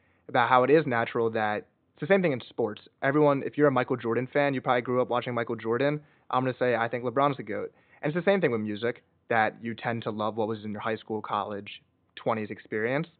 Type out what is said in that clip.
about how it is natural that it's the same thing in sports everyone if you're a michael jordan fan you probably grew up watching michael jordan i'm going to say i think lebron's the goat and it's the same thing with music that you tend to love what was in your high school college 20s experience